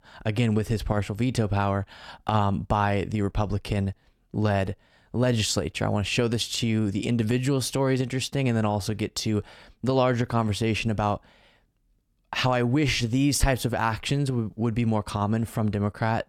again with his partial veto power, um, by the Republican led legislature. I want to show this to you, the individual story is interesting, and then also get to the larger conversation about how I wish these types of actions w- would be more common from